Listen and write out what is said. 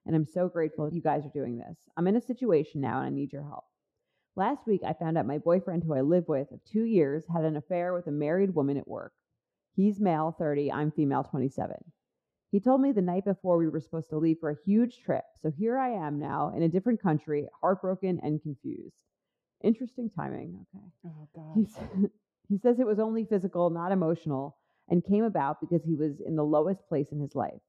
and I'm so grateful you guys are doing this. I'm in a situation now, and I need your help. Last week, I found out my boyfriend, who I live with, of two years, had an affair with a married woman at work he's male 30 i'm female 27 he told me the night before we were supposed to leave for a huge trip so here i am now in a different country heartbroken and confused interesting timing okay oh god he says it was only physical not emotional and came about because he was in the lowest place in his